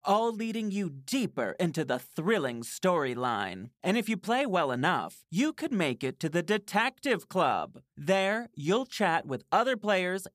all leading you deeper into the thrilling storyline. And if you play well enough, you could make it to the detective club. There, you'll chat with other players